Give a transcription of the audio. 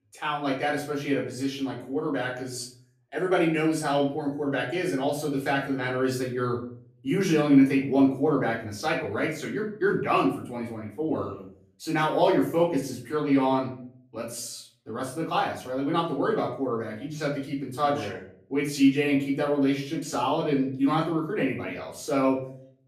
talent like that, especially at a position like quarterback, because Everybody knows how important quarterback is, and also the fact of the matter is that you're usually only going to take one quarterback in a cycle, right? So you're you're done for 2024. Mm-hmm. So now all your focus is purely on let's the rest of the class, right? Like we don't have to worry about quarterback. You just have to keep in touch right. with CJ and keep that relationship solid, and you don't have to recruit anybody else. So